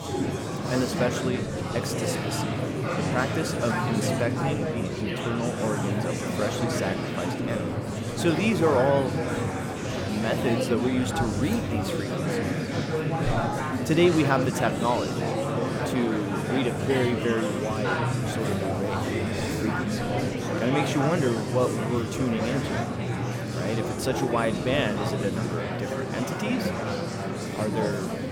and especially extispecy, the practice of inspecting the internal organs of a freshly sacrificed animal. So, these are all methods that were used to read these frequencies. Today, we have the technology. To read a very, very wide sort of array of frequencies. Kind of makes you wonder what we're tuning into, right? If it's such a wide band, is it a number of different entities? Are there